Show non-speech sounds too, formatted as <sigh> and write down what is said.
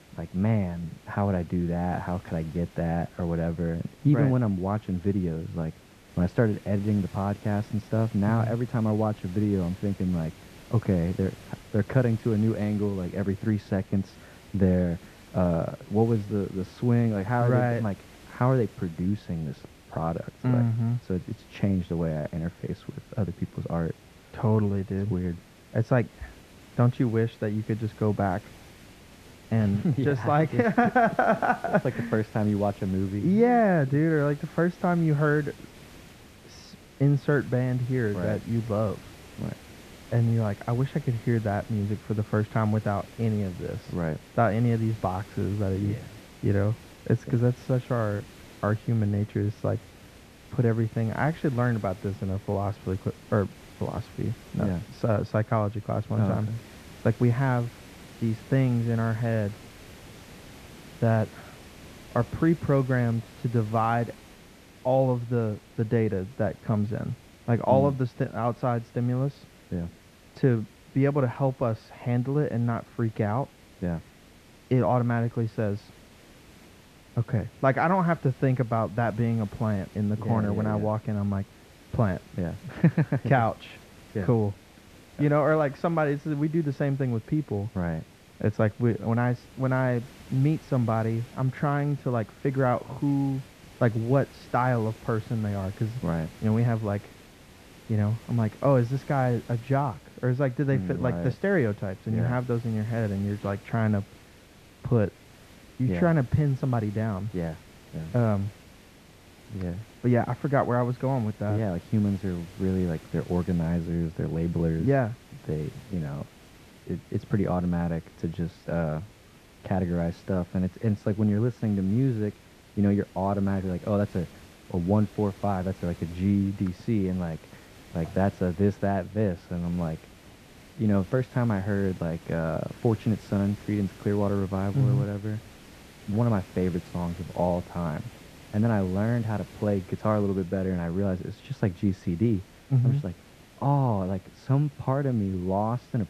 like, man, how would I do that? How could I get that or whatever? And even right. when I'm watching videos, like when I started editing the podcast and stuff, now mm-hmm. every time I watch a video, I'm thinking like, okay, they're, they're cutting to a new angle. Like every three seconds they're uh what was the the swing like how are right. they like how are they producing this product like mm-hmm. so it's, it's changed the way i interface with other people's art totally dude it's weird it's like don't you wish that you could just go back and <laughs> <yeah>. just like <laughs> <laughs> it's like the first time you watch a movie yeah dude or like the first time you heard insert band here right. that you love right and you're like, I wish I could hear that music for the first time without any of this, right? Without any of these boxes that you, yeah. you know, it's because yeah. that's such our our human nature is like, put everything. I actually learned about this in a philosophy cl- or philosophy, no, yeah. p- psychology class one oh, time. Okay. It's like we have these things in our head that are pre-programmed to divide all of the the data that comes in, like all mm-hmm. of the st- outside stimulus, yeah to be able to help us handle it and not freak out yeah it automatically says okay like i don't have to think about that being a plant in the yeah, corner yeah, when yeah. i walk in i'm like plant yeah <laughs> couch yeah. cool yeah. you know or like somebody it's, we do the same thing with people right it's like we, when i when i meet somebody i'm trying to like figure out who like what style of person they are because right you know we have like you Know, I'm like, oh, is this guy a jock? Or is like, did they and fit like riot. the stereotypes? And yeah. you have those in your head, and you're just, like trying to put you're yeah. trying to pin somebody down, yeah, yeah, um, yeah, but yeah, I forgot where I was going with that, yeah. Like, humans are really like they're organizers, they're labelers, yeah, they you know, it, it's pretty automatic to just uh categorize stuff. And it's and it's like when you're listening to music, you know, you're automatically like, oh, that's a, a one four five, that's a, like a GDC, and like. Like that's a this that this and i'm like you know first time i heard like uh fortunate son credence clearwater revival mm-hmm. or whatever one of my favorite songs of all time and then i learned how to play guitar a little bit better and i realized it's just like gcd mm-hmm. i'm just like oh like some part of me lost an